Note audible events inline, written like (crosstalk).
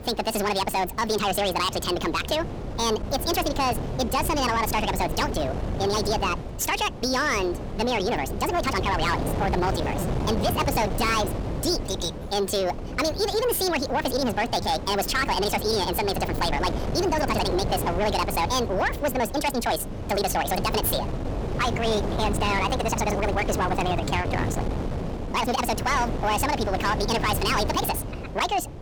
think that this is one of the episodes of the entire series that I actually tend to come back to. And it's interesting because it does something that a lot of Star Trek episodes don't do in the idea that. Star Trek Beyond: The Mirror Universe doesn't really touch on parallel realities or the multiverse, and this episode dives deep, deep, deep into. I mean, even even the scene where he Worf is eating his birthday cake and it was chocolate, and then he starts eating it, and suddenly it's a different flavor. Like even those little touches, I think, make this a really good episode. And Worf was the most interesting choice to lead this story, so it's a definite see it. I agree hands down. I think that this episode doesn't really work as well with any other character, honestly. All right, let's move to episode 12, or as some other people would call it, the Enterprise finale the Pegasus. (laughs) Riker's